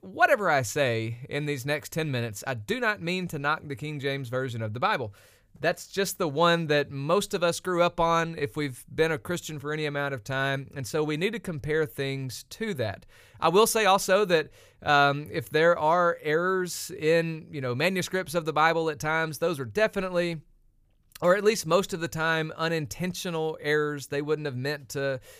whatever I say in these next 10 minutes, I do not mean to knock the King James Version of the Bible. That's just the one that most of us grew up on if we've been a Christian for any amount of time and so we need to compare things to that. I will say also that um, if there are errors in you know manuscripts of the Bible at times, those are definitely or at least most of the time unintentional errors they wouldn't have meant to